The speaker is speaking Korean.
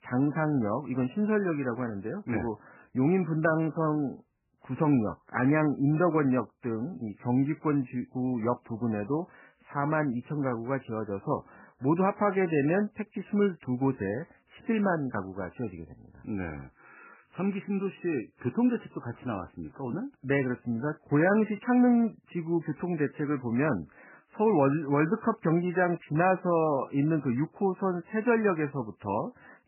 이건 신설역이라고 하는데요. 그리고 네. 용인 분당성 구성역, 안양 인덕원역 등이 경기권 지구역 부근에도 4만 2천 가구가 지어져서 모두 합하게 되면 택지 22곳에 11만 가구가 지어지게 됩니다. 네 삼기 신도시 교통 대책도 같이 나왔습니까 오늘? 네 그렇습니다. 고양시 창릉지구 교통 대책을 보면 서울 월드컵 경기장 지나서 있는 그 6호선 세전역에서부터